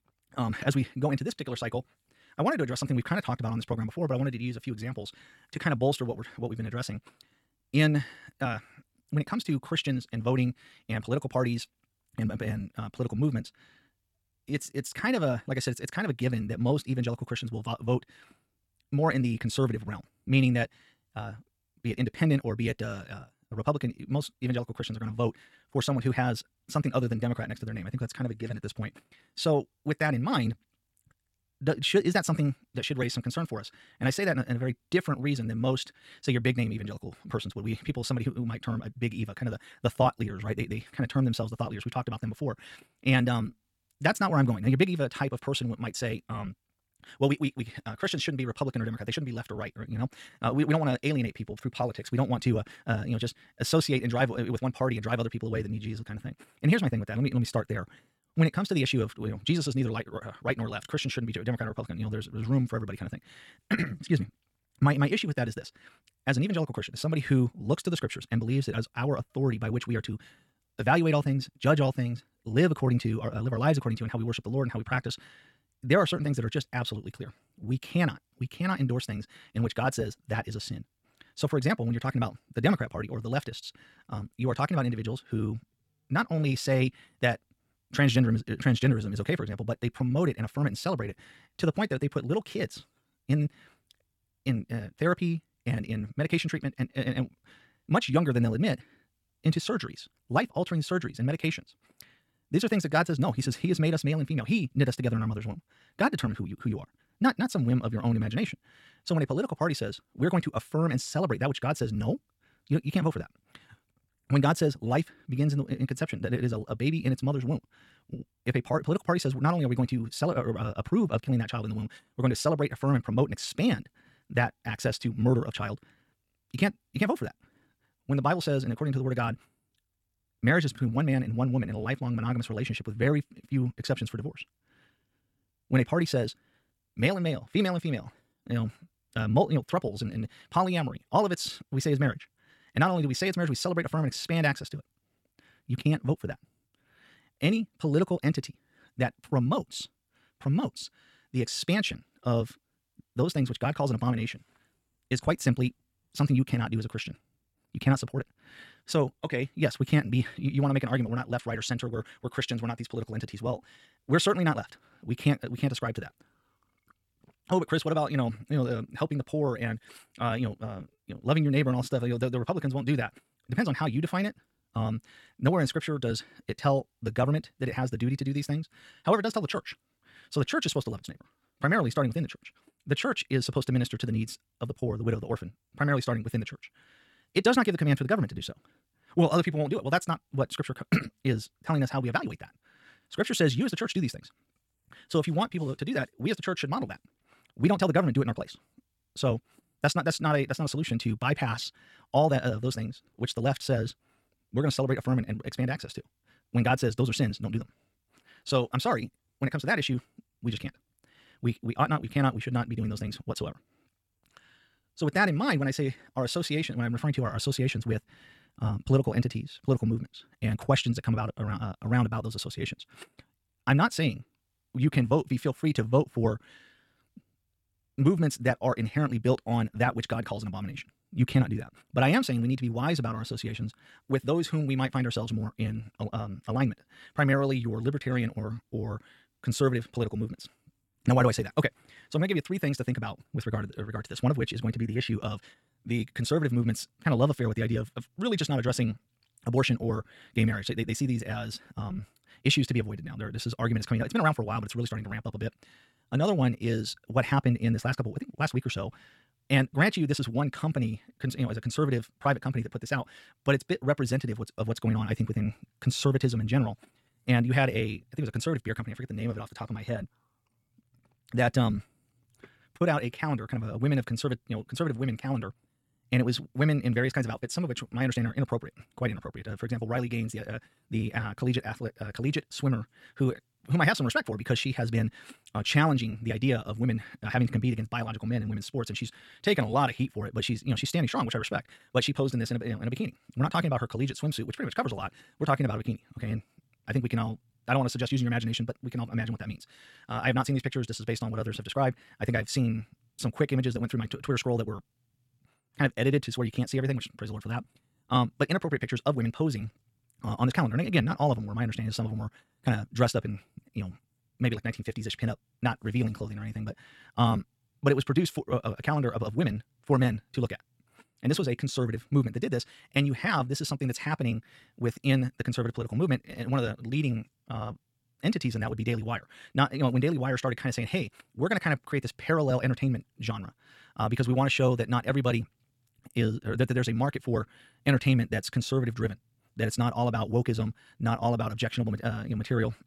as we go into this particular cycle. I wanted to address something we've kind of talked about on this program before, but I wanted to use a few examples to kind of bolster what we're what we've been addressing in uh, when it comes to Christians and voting and political parties and and uh, political movements. It's it's kind of a like I said it's it's kind of a given that most evangelical Christians will vo- vote more in the conservative realm. Meaning that, uh, be it independent or be it uh, uh, a Republican, most evangelical Christians are going to vote for someone who has something other than Democrat next to their name. I think that's kind of a given at this point. So, with that in mind, do, should, is that something that should raise some concern for us? And I say that in a, in a very different reason than most. Say so your big name evangelical persons would we people somebody who, who might term a big Eva kind of the the thought leaders right they they kind of term themselves the thought leaders we've talked about them before and um that's not where I'm going now your big Eva type of person might say um well we we we uh, Christians shouldn't be Republican or Democrat they shouldn't be left or right or, you know uh, we we don't want to alienate people through politics we don't want to uh, uh you know just Associate and drive with one party and drive other people away that need Jesus, kind of thing. And here's my thing with that. Let me let me start there. When it comes to the issue of you know Jesus is neither right nor left. Christians shouldn't be Democrat or Republican. You know there's there's room for everybody, kind of thing. Excuse me. My my issue with that is this: as an evangelical Christian, as somebody who looks to the scriptures and believes it as our authority by which we are to evaluate all things judge all things live according to our uh, live our lives according to and how we worship the lord and how we practice there are certain things that are just absolutely clear we cannot we cannot endorse things in which god says that is a sin so for example when you're talking about the democrat party or the leftists um, you are talking about individuals who not only say that Transgender, transgenderism is okay, for example, but they promote it and affirm it and celebrate it to the point that they put little kids in in uh, therapy and in medication treatment and, and, and much younger than they'll admit into surgeries, life altering surgeries and medications. These are things that God says no. He says, He has made us male and female, He knit us together in our mother's womb. God determined who you who you are, not, not some whim of your own imagination. So when a political party says we're going to affirm and celebrate that which God says no, you you can't vote for that. When God says life begins in the in conception that it is a, a baby in its mother's womb, if a part, political party says not only are we going to sell or approve of killing that child in the womb, we're going to celebrate, affirm, and promote and expand that access to murder of child you can't you can't vote for that when the bible says and according to the word of god marriage is between one man and one woman in a lifelong monogamous relationship with very few exceptions for divorce when a party says male and male female and female you know uh mul- you know throuples and, and polyamory all of its we say is marriage and not only do we say it's marriage we celebrate affirm and expand access to it. You can't vote for that. Any political entity that promotes promotes the expansion of those things which God calls an abomination is quite simply something you cannot do as a Christian. You cannot support it. So Okay. Yes, we can't be. You, you want to make an argument? We're not left, right, or center. We're we're Christians. We're not these political entities. Well, we're certainly not left. We can't uh, we can't ascribe to that. Oh, but Chris, what about you know you know uh, helping the poor and uh, you know uh, you know loving your neighbor and all stuff? You know the, the Republicans won't do that. It depends on how you define it. Um, nowhere in Scripture does it tell. The government that it has the duty to do these things. However, it does tell the church. So the church is supposed to love its neighbor, primarily starting within the church. The church is supposed to minister to the needs of the poor, the widow, the orphan, primarily starting within the church. It does not give the command for the government to do so. Well, other people won't do it. Well, that's not what Scripture is telling us how we evaluate that. Scripture says, you as the church do these things. So if you want people to do that, we as the church should model that. We don't tell the government do it in our place. So that's not that's not a that's not a solution to bypass all that of uh, those things which the left says we're gonna celebrate, affirm, and, and expand access to. When God says those are sins, don't do them. So I'm sorry, when it comes to that issue, we just can't. We, we ought not, we cannot, we should not be doing those things whatsoever. So, with that in mind, when I say our association, when I'm referring to our, our associations with um, political entities, political movements, and questions that come about around, uh, around about those associations, I'm not saying you can vote. We feel free to vote for. Movements that are inherently built on that which God calls an abomination. You cannot do that. But I am saying we need to be wise about our associations with those whom we might find ourselves more in um, alignment, primarily your libertarian or, or conservative political movements. Now, why do I say that? Okay, so I'm going to give you three things to think about with regard to, uh, regard to this, one of which is going to be the issue of the conservative movement's kind of love affair with the idea of, of really just not addressing abortion or gay marriage. they, they, they see these as um, issues to be avoided now. there, this is argument is coming up. it's been around for a while, but it's really starting to ramp up a bit. another one is what happened in this last couple, i think last week or so, and grant you this is one company, cons, you know, as a conservative private company that put this out. But it's a bit representative of what's going on, I think, within conservatism in general. And you had a, I think it was a conservative beer company, I forget the name of it off the top of my head, that um, put out a calendar, kind of a women of conservative, you know, conservative women calendar. And it was women in various kinds of outfits, some of which, my understanding, are inappropriate, quite inappropriate. Uh, for example, Riley Gaines, the, uh, The uh, collegiate athlete, uh, collegiate swimmer, who whom I have some respect for because she has been uh, challenging the idea of women uh, having to compete against biological men in women's sports, and she's taken a lot of heat for it, but she's you know she's standing strong, which I respect. But she posed in this in a in a bikini. We're not talking about her collegiate swimsuit, which pretty much covers a lot. We're talking about a bikini, okay? And I think we can all. I don't want to suggest using your imagination, but we can all imagine what that means. Uh, I have not seen these pictures. This is based on what others have described. I think I've seen some quick images that went through my t- Twitter scroll that were kind of edited to where you can't see everything, which praise the Lord for that. Um, but inappropriate pictures of women posing uh, on this calendar. And again, not all of them were. My understanding is some of them were kind of dressed up in, you know, maybe like 1950s ish pinup. Not revealing clothing or anything, but, um, but it was produced for a, a calendar of, of women for men to look at, and this was a conservative movement that did this, and you have this is something that's happening within the conservative political movement, and one of the leading uh, entities in that would be Daily Wire. Not, you know when Daily Wire started kind of saying, "Hey, we're going to kind of create this parallel entertainment genre." Uh, because we want to show that not everybody is, or that, that there's a market for entertainment that's conservative driven, that it's not all about wokeism, not all about objectionable uh, you know, material.